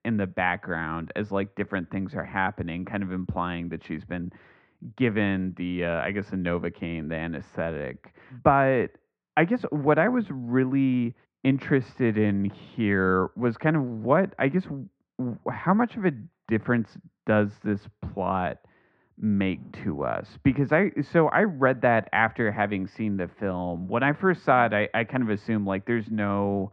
in the background as like different things are happening, kind of implying that she's been given the uh, I guess a novocaine, the anesthetic. But I guess what I was really interested in here was kind of what i guess how much of a difference does this plot make to us because i so i read that after having seen the film when i first saw it I, I kind of assumed like there's no